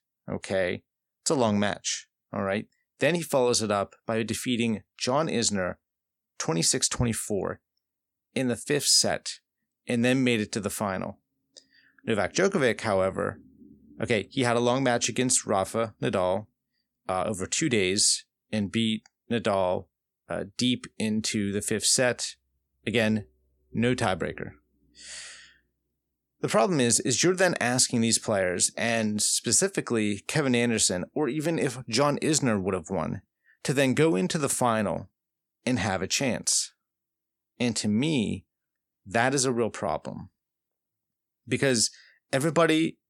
Okay. It's a long match. All right. Then he follows it up by defeating John Isner, 26, 24 in the fifth set and then made it to the final novak djokovic however okay he had a long match against rafa nadal uh, over two days and beat nadal uh, deep into the fifth set again no tiebreaker the problem is is you're then asking these players and specifically kevin anderson or even if john isner would have won to then go into the final and have a chance and to me that is a real problem because everybody